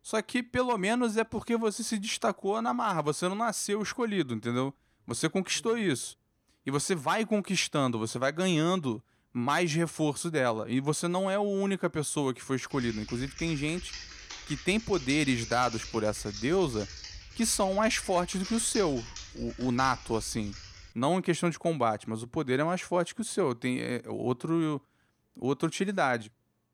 Só que pelo menos é porque você se destacou na marra. Você não nasceu escolhido, entendeu? Você conquistou isso. E você vai conquistando. Você vai ganhando mais reforço dela. E você não é a única pessoa que foi escolhida. Inclusive tem gente que tem poderes dados por essa deusa que são mais fortes do que o seu. O, o nato, assim, não em questão de combate, mas o poder é mais forte que o seu. Tem é outro outra utilidade.